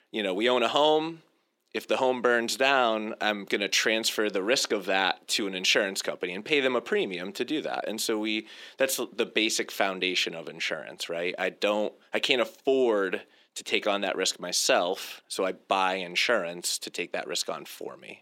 you know we own a home if the home burns down i'm going to transfer the risk of that to an insurance company and pay them a premium to do that and so we that's the basic foundation of insurance right i don't i can't afford to take on that risk myself so i buy insurance to take that risk on for me